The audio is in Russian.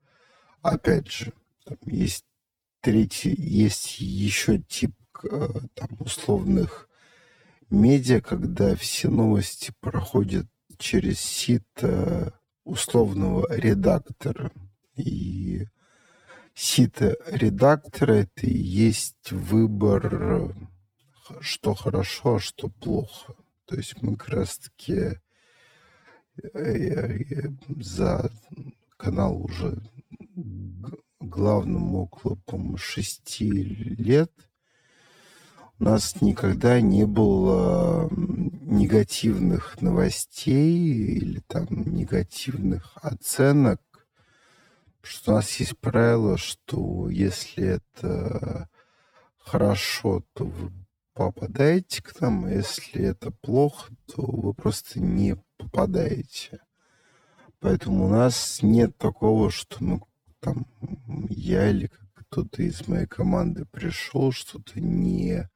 опять же, есть, третий, есть еще тип там, условных медиа, когда все новости проходят через сито условного редактора. И сито редактора — это и есть выбор, что хорошо, а что плохо. То есть мы как раз-таки за канал уже главным около шести лет. У нас никогда не было негативных новостей или там, негативных оценок что У нас есть правило, что если это хорошо, то вы попадаете к нам, а если это плохо, то вы просто не попадаете. Поэтому у нас нет такого, что ну, там, я или кто-то из моей команды пришел, что-то не